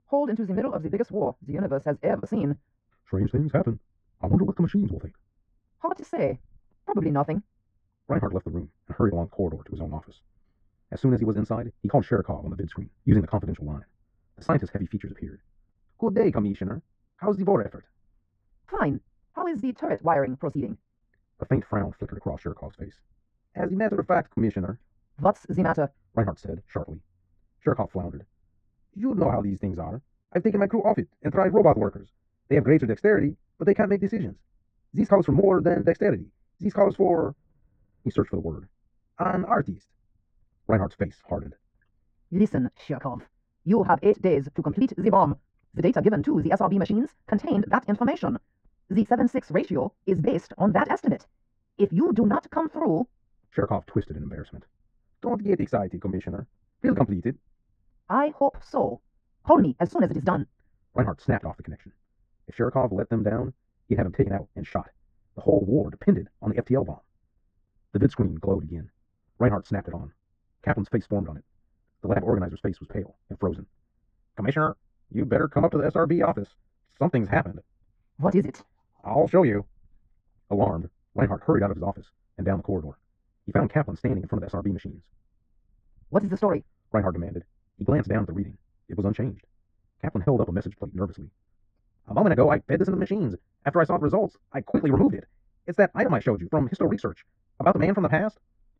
hauled into the middle of the biggest war the universe has ever seen. strange things happen i wonder what the machines will think hard to say probably nothing reinhardt left the room and hurried along the corridor to his own office as soon as he was inside he called sherikov on the vidscreen using the confidential line. The scientist's heavy features appeared. Good day, Commissioner. How's the war effort? Fine. How is the turret wiring proceeding? A faint frown flickered across Sherikov's face. As a matter of fact, Commissioner. What's the matter? Reinhardt said sharply. Sherikov floundered. You know how these things are. I've taken my crew off it and tried robot workers they have greater dexterity but they can't make decisions these calls for more than dexterity these calls for he searched for the word an artist reinhardt's face hardened listen shirkov you have 8 days to complete the bomb the data given to the srb machines Contained that information. The 7 6 ratio is based on that estimate. If you do not come through. Sherikov twisted in embarrassment. Don't get excited, Commissioner. We'll complete it. I hope so. Call me as soon as it is done. Reinhardt snapped off the connection. If Sherikov let them down, he'd have him taken out and shot. The whole war depended on the FTL bomb. The vid screen glowed again. Reinhardt snapped it on. Kaplan's face formed on it. The lab organizer's face was pale and frozen. Commissioner, you better come up to the SRB office. Something's happened. What is it? I'll show you. Alarmed, reinhardt hurried out of his office and down the corridor he found kaplan standing in front of the srb machines what is the story reinhardt demanded he glanced down at the reading it was unchanged kaplan held up a message plate nervously a moment ago i fed this into the machines after i saw the results i quickly removed it it's that item i showed you from histo research about the man from the past?